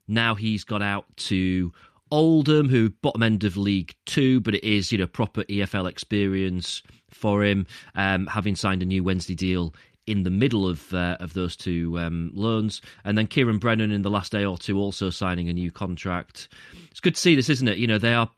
now he's got out to Oldham who bottom end of League Two, but it is you know proper EFL experience for him. Um, having signed a new Wednesday deal in the middle of, uh, of those two um, loans and then Kieran Brennan in the last day or two also signing a new contract it's good to see this isn't it you know they are